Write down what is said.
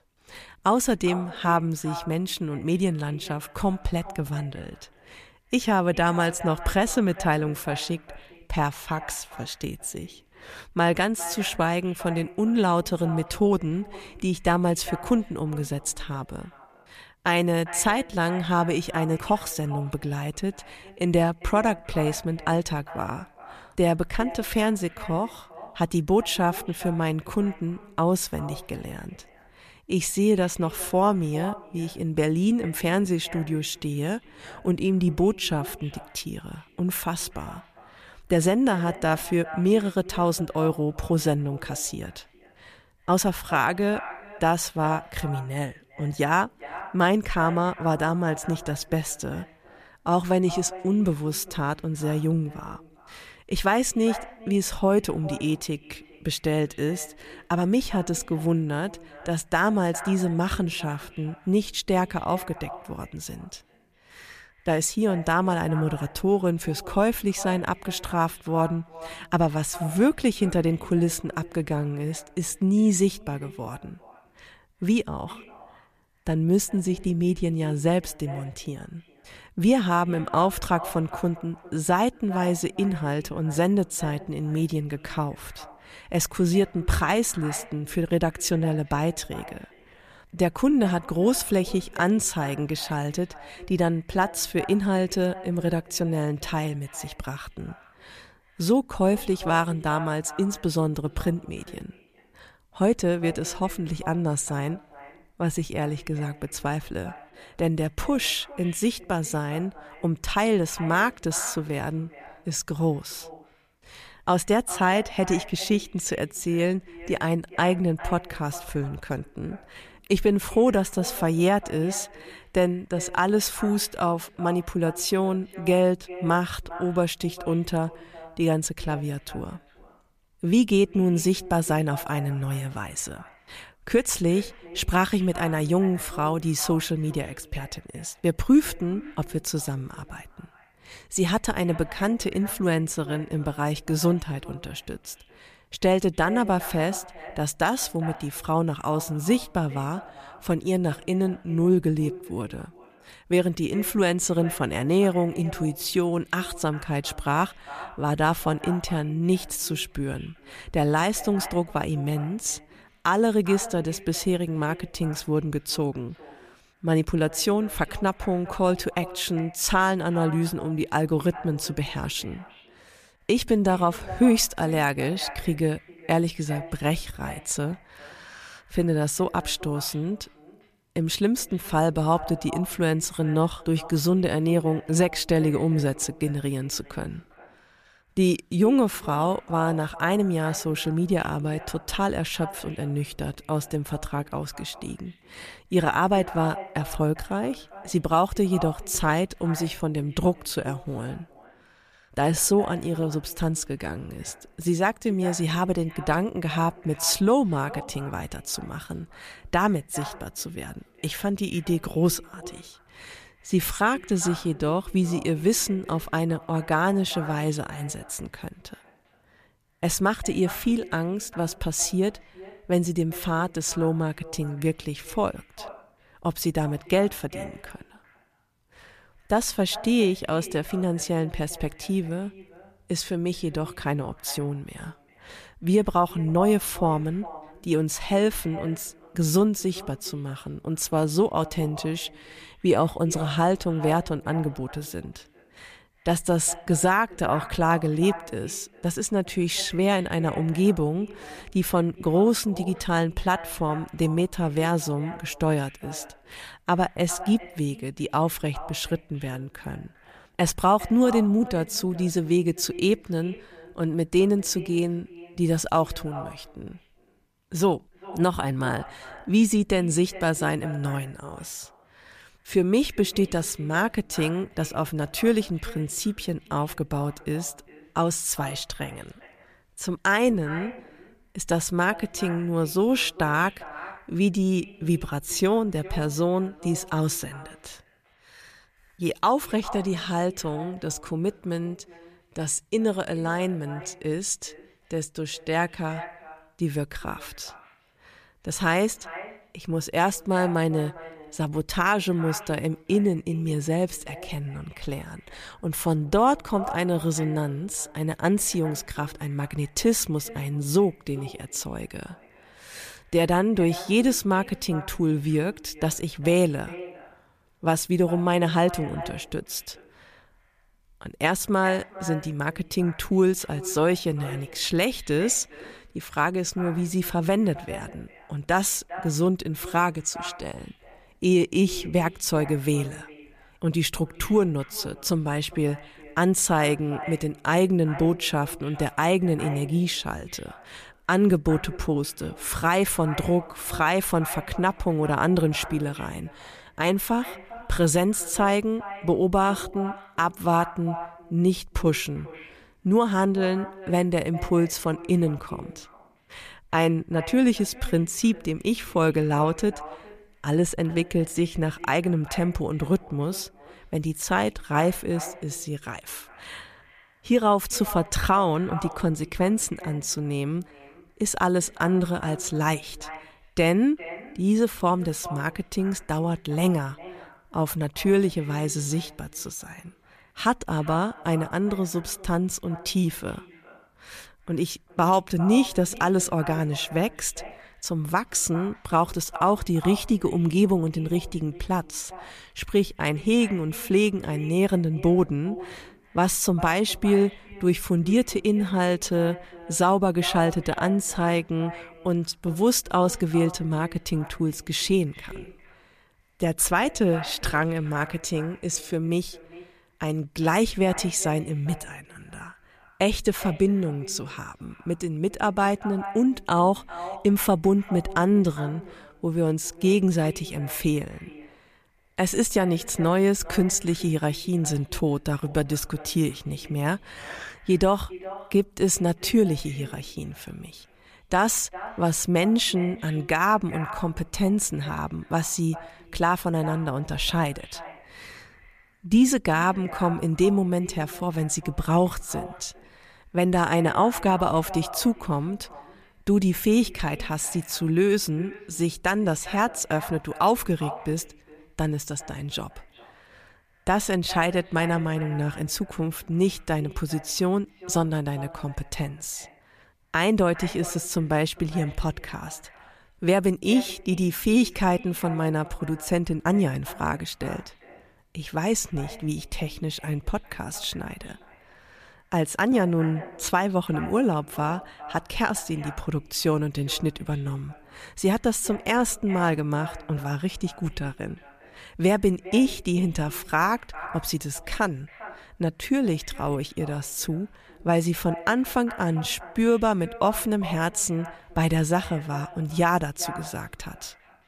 Außerdem haben sich Menschen- und Medienlandschaft komplett gewandelt. Ich habe damals noch Pressemitteilungen verschickt, per Fax versteht sich, mal ganz zu schweigen von den unlauteren Methoden, die ich damals für Kunden umgesetzt habe. Eine Zeit lang habe ich eine Kochsendung begleitet, in der Product Placement Alltag war. Der bekannte Fernsehkoch hat die Botschaften für meinen Kunden auswendig gelernt. Ich sehe das noch vor mir, wie ich in Berlin im Fernsehstudio stehe und ihm die Botschaften diktiere. Unfassbar. Der Sender hat dafür mehrere tausend Euro pro Sendung kassiert. Außer Frage, das war kriminell. Und ja, mein Karma war damals nicht das Beste, auch wenn ich es unbewusst tat und sehr jung war. Ich weiß nicht, wie es heute um die Ethik bestellt ist, aber mich hat es gewundert, dass damals diese Machenschaften nicht stärker aufgedeckt worden sind. Da ist hier und da mal eine Moderatorin fürs Käuflichsein abgestraft worden, aber was wirklich hinter den Kulissen abgegangen ist, ist nie sichtbar geworden. Wie auch. Dann müssten sich die Medien ja selbst demontieren. Wir haben im Auftrag von Kunden seitenweise Inhalte und Sendezeiten in Medien gekauft. Es kursierten Preislisten für redaktionelle Beiträge. Der Kunde hat großflächig Anzeigen geschaltet, die dann Platz für Inhalte im redaktionellen Teil mit sich brachten. So käuflich waren damals insbesondere Printmedien. Heute wird es hoffentlich anders sein. Was ich ehrlich gesagt bezweifle. Denn der Push in Sichtbarsein, um Teil des Marktes zu werden, ist groß. Aus der Zeit hätte ich Geschichten zu erzählen, die einen eigenen Podcast füllen könnten. Ich bin froh, dass das verjährt ist, denn das alles fußt auf Manipulation, Geld, Macht, Obersticht unter, die ganze Klaviatur. Wie geht nun Sichtbarsein auf eine neue Weise? Kürzlich sprach ich mit einer jungen Frau, die Social Media Expertin ist. Wir prüften, ob wir zusammenarbeiten. Sie hatte eine bekannte Influencerin im Bereich Gesundheit unterstützt, stellte dann aber fest, dass das, womit die Frau nach außen sichtbar war, von ihr nach innen null gelebt wurde. Während die Influencerin von Ernährung, Intuition, Achtsamkeit sprach, war davon intern nichts zu spüren. Der Leistungsdruck war immens, alle Register des bisherigen Marketings wurden gezogen. Manipulation, Verknappung, Call to Action, Zahlenanalysen, um die Algorithmen zu beherrschen. Ich bin darauf höchst allergisch, kriege ehrlich gesagt Brechreize, finde das so abstoßend. Im schlimmsten Fall behauptet die Influencerin noch, durch gesunde Ernährung sechsstellige Umsätze generieren zu können. Die junge Frau war nach einem Jahr Social-Media-Arbeit total erschöpft und ernüchtert aus dem Vertrag ausgestiegen. Ihre Arbeit war erfolgreich, sie brauchte jedoch Zeit, um sich von dem Druck zu erholen. Da es so an ihrer Substanz gegangen ist, sie sagte mir, sie habe den Gedanken gehabt, mit Slow-Marketing weiterzumachen, damit sichtbar zu werden. Ich fand die Idee großartig. Sie fragte sich jedoch, wie sie ihr Wissen auf eine organische Weise einsetzen könnte. Es machte ihr viel Angst, was passiert, wenn sie dem Pfad des slow Marketing wirklich folgt, ob sie damit Geld verdienen könne. Das verstehe ich aus der finanziellen Perspektive, ist für mich jedoch keine Option mehr. Wir brauchen neue Formen, die uns helfen, uns gesund sichtbar zu machen und zwar so authentisch, wie auch unsere Haltung, Werte und Angebote sind. Dass das Gesagte auch klar gelebt ist, das ist natürlich schwer in einer Umgebung, die von großen digitalen Plattformen dem Metaversum gesteuert ist. Aber es gibt Wege, die aufrecht beschritten werden können. Es braucht nur den Mut dazu, diese Wege zu ebnen und mit denen zu gehen, die das auch tun möchten. So, noch einmal: Wie sieht denn sichtbar sein im Neuen aus? Für mich besteht das Marketing, das auf natürlichen Prinzipien aufgebaut ist, aus zwei Strängen. Zum einen ist das Marketing nur so stark, wie die Vibration der Person, die es aussendet. Je aufrechter die Haltung, das Commitment, das innere Alignment ist, desto stärker die Wirkkraft. Das heißt, ich muss erstmal meine Sabotagemuster im Innen in mir selbst erkennen und klären. Und von dort kommt eine Resonanz, eine Anziehungskraft, ein Magnetismus, ein Sog, den ich erzeuge, der dann durch jedes Marketingtool wirkt, das ich wähle, was wiederum meine Haltung unterstützt. Und erstmal sind die Marketingtools als solche naja nichts Schlechtes. Die Frage ist nur, wie sie verwendet werden. Und das gesund in Frage zu stellen, ehe ich Werkzeuge wähle und die Struktur nutze, zum Beispiel Anzeigen mit den eigenen Botschaften und der eigenen Energieschalte, Angebote poste, frei von Druck, frei von Verknappung oder anderen Spielereien. Einfach Präsenz zeigen, beobachten, abwarten, nicht pushen. Nur handeln, wenn der Impuls von innen kommt. Ein natürliches Prinzip, dem ich folge, lautet, alles entwickelt sich nach eigenem Tempo und Rhythmus, wenn die Zeit reif ist, ist sie reif. Hierauf zu vertrauen und die Konsequenzen anzunehmen, ist alles andere als leicht, denn diese Form des Marketings dauert länger, auf natürliche Weise sichtbar zu sein, hat aber eine andere Substanz und Tiefe. Und ich behaupte nicht, dass alles organisch wächst. Zum Wachsen braucht es auch die richtige Umgebung und den richtigen Platz, sprich ein Hegen und Pflegen einen nährenden Boden, was zum Beispiel durch fundierte Inhalte, sauber geschaltete Anzeigen und bewusst ausgewählte Marketingtools geschehen kann. Der zweite Strang im Marketing ist für mich ein Gleichwertigsein im Miteinander echte Verbindungen zu haben mit den Mitarbeitenden und auch im Verbund mit anderen, wo wir uns gegenseitig empfehlen. Es ist ja nichts Neues, künstliche Hierarchien sind tot, darüber diskutiere ich nicht mehr. Jedoch gibt es natürliche Hierarchien für mich. Das, was Menschen an Gaben und Kompetenzen haben, was sie klar voneinander unterscheidet. Diese Gaben kommen in dem Moment hervor, wenn sie gebraucht sind. Wenn da eine Aufgabe auf dich zukommt, du die Fähigkeit hast, sie zu lösen, sich dann das Herz öffnet, du aufgeregt bist, dann ist das dein Job. Das entscheidet meiner Meinung nach in Zukunft nicht deine Position, sondern deine Kompetenz. Eindeutig ist es zum Beispiel hier im Podcast. Wer bin ich, die die Fähigkeiten von meiner Produzentin Anja in Frage stellt? Ich weiß nicht, wie ich technisch einen Podcast schneide. Als Anja nun zwei Wochen im Urlaub war, hat Kerstin die Produktion und den Schnitt übernommen. Sie hat das zum ersten Mal gemacht und war richtig gut darin. Wer bin ich, die hinterfragt, ob sie das kann? Natürlich traue ich ihr das zu, weil sie von Anfang an spürbar mit offenem Herzen bei der Sache war und Ja dazu gesagt hat.